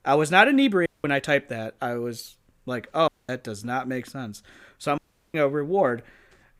i was not inebriated when I typed that i was like oh that does not make sense So I'm offering a reward.